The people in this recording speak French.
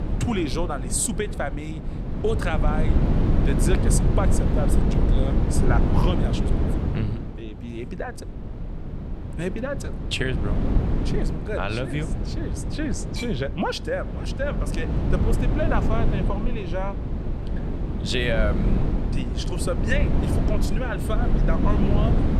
tous les jours, dans les soupers de famille, au travail de dire que c'est pas acceptable cette joke là c'est la première chose qu'on fait mm-hmm. puis puis et puis date et puis date cheers bro cheers mon gars I cheers. love you cheers cheers cheers moi je t'aime moi je t'aime parce que t'as posté plein d'affaires t'as informé les gens j'ai euh... puis je trouve ça bien puis il faut continuer à le faire puis dans un mois